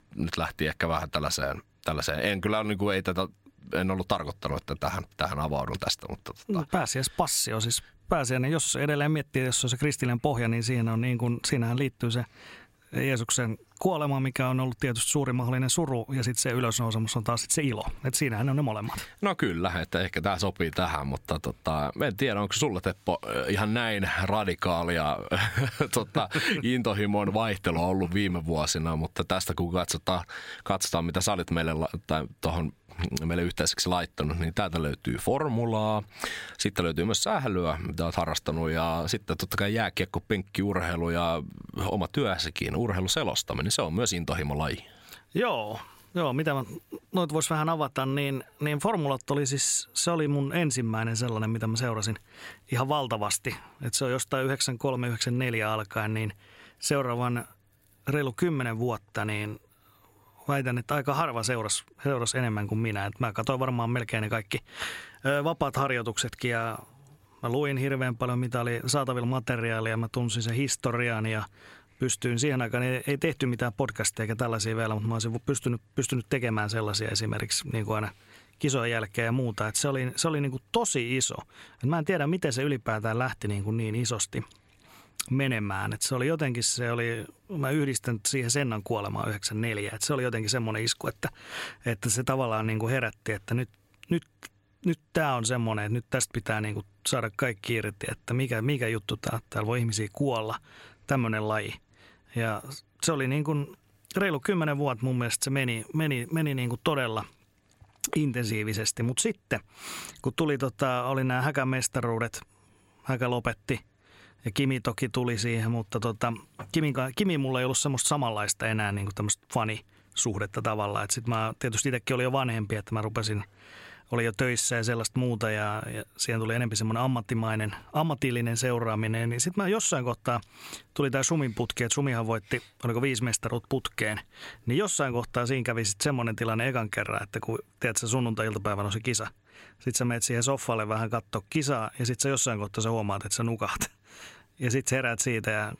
nyt lähti ehkä vähän tällaiseen, tällaiseen. en kyllä niin kuin, ei tätä, en ollut tarkoittanut, että tähän, tähän avaudun tästä. Mutta, tota. no, pääsiä spassio, siis pääsiäinen, niin jos edelleen miettii, jos on se kristillinen pohja, niin, siinä on niin kuin, siinähän liittyy se Jeesuksen kuolema, mikä on ollut tietysti suurin mahdollinen suru, ja sitten se ylösnousemus on taas se ilo. Että siinähän ne on ne molemmat. No kyllä, että ehkä tämä sopii tähän, mutta tota, en tiedä, onko sulle Teppo ihan näin radikaalia tota, intohimon ollut viime vuosina, mutta tästä kun katsotaan, katsotaan mitä sä olit meille, täh- tohon, meille yhteiseksi laittanut, niin täältä löytyy formulaa. Sitten löytyy myös sählyä, mitä olet harrastanut ja sitten totta kai jääkiekko, ja oma työssäkin, urheiluselostaminen, niin se on myös intohimo laji. Joo, joo, mitä mä noit vois vähän avata, niin, niin formulat oli siis, se oli mun ensimmäinen sellainen, mitä mä seurasin ihan valtavasti. Että se on jostain 9394 alkaen, niin seuraavan reilu kymmenen vuotta, niin väitän, että aika harva seurasi, seurasi enemmän kuin minä. Että mä katsoin varmaan melkein ne kaikki ö, vapaat harjoituksetkin ja... Mä luin hirveän paljon, mitä oli saatavilla materiaalia, mä tunsin sen historian ja Pystyyn. Siihen aikaan ei, tehty mitään podcastia eikä tällaisia vielä, mutta mä olisin pystynyt, pystynyt tekemään sellaisia esimerkiksi niin kuin aina kisojen jälkeen ja muuta. Et se oli, se oli niin kuin tosi iso. Et mä en tiedä, miten se ylipäätään lähti niin, kuin niin isosti menemään. Et se oli jotenkin, se oli, mä yhdistän siihen Sennan kuolemaan 94. Et se oli jotenkin semmoinen isku, että, että se tavallaan niin kuin herätti, että nyt, nyt, nyt tämä on semmoinen, että nyt tästä pitää niin kuin saada kaikki irti, että mikä, mikä juttu tää, täällä voi ihmisiä kuolla, tämmöinen laji, ja se oli niin kuin reilu kymmenen vuotta mun mielestä se meni, meni, meni niin kuin todella intensiivisesti. Mutta sitten, kun tuli tota, oli nämä häkämestaruudet, häkä lopetti ja Kimi toki tuli siihen, mutta tota, Kimi, Kimi, mulla ei ollut semmoista samanlaista enää niin kuin tämmöistä fani suhdetta tavallaan, sitten mä tietysti itsekin olin jo vanhempi, että mä rupesin, oli jo töissä ja sellaista muuta ja, ja siihen tuli enemmän semmoinen ammattimainen, ammatillinen seuraaminen, niin sitten mä jossain kohtaa tuli tämä sumin putki, että sumihan voitti, oliko viisi mestarut putkeen, niin jossain kohtaa siinä kävi sit semmoinen tilanne ekan kerran, että kun tiedät, että sunnuntai-iltapäivän on se kisa, Sit sä menet siihen soffalle vähän katsoa kisaa, ja sitten sä jossain kohtaa sä huomaat, että sä nukaat. Ja sit sitten heräät siitä ja